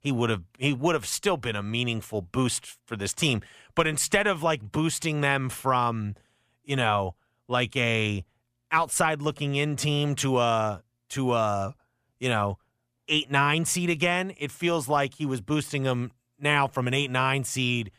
he would have he would have still been a meaningful boost for this team but instead of like boosting them from you know like a outside looking in team to a to a you know 8-9 seed again it feels like he was boosting them now from an 8-9 seed